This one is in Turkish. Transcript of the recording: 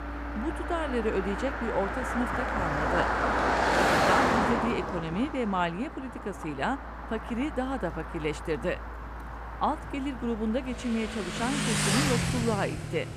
Bu tutarları ödeyecek bir orta sınıfta kalmadı. İktidar izlediği ekonomi ve maliye politikasıyla fakiri daha da fakirleştirdi alt gelir grubunda geçinmeye çalışan kesimi yoksulluğa itti.